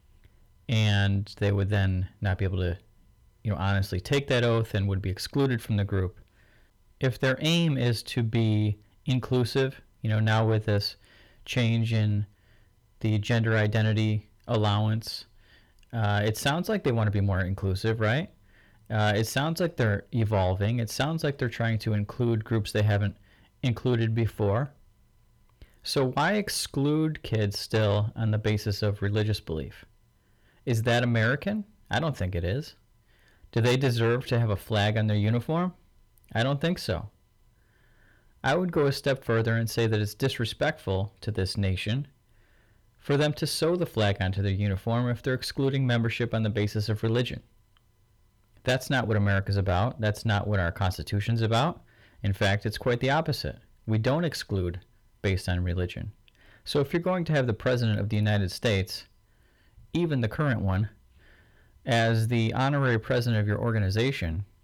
and they would then not be able to, you know, honestly, take that oath and would be excluded from the group. If their aim is to be inclusive, you know, now with this change in the gender identity allowance, uh, it sounds like they want to be more inclusive, right? Uh, it sounds like they're evolving. It sounds like they're trying to include groups they haven't included before. So, why exclude kids still on the basis of religious belief? Is that American? I don't think it is. Do they deserve to have a flag on their uniform? I don't think so. I would go a step further and say that it's disrespectful to this nation. For them to sew the flag onto their uniform if they're excluding membership on the basis of religion. That's not what America's about. That's not what our Constitution's about. In fact, it's quite the opposite. We don't exclude based on religion. So if you're going to have the President of the United States, even the current one, as the honorary President of your organization,